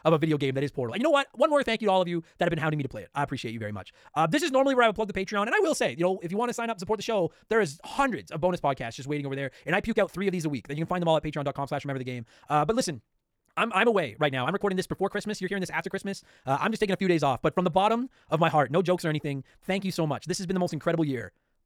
of a video game that is portal and you know what one more thank you to all of you that have been hounding me to play it i appreciate you very much uh, this is normally where i would plug the patreon and i will say you know if you want to sign up and support the show there is hundreds of bonus podcasts just waiting over there and i puke out three of these a week then you can find them all at patreon.com slash remember the game uh, but listen I'm I'm away right now. I'm recording this before Christmas. You're hearing this after Christmas. Uh, I'm just taking a few days off. But from the bottom of my heart, no jokes or anything. Thank you so much. This has been the most incredible year